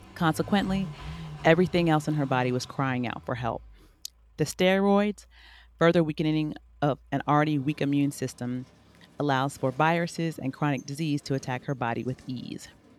Consequently, everything else in her body was crying out for help. The steroids, further weakening of an already weak immune system, Allows for viruses and chronic disease to attack her body with ease.